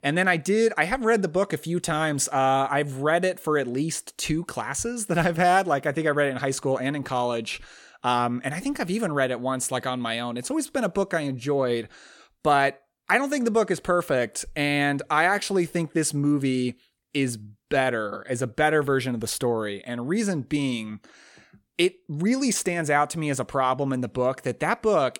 And then I did, I have read the book a few times. Uh, I've read it for at least two classes that I've had. Like, I think I read it in high school and in college. Um, and I think I've even read it once, like, on my own. It's always been a book I enjoyed but i don't think the book is perfect and i actually think this movie is better is a better version of the story and reason being it really stands out to me as a problem in the book that that book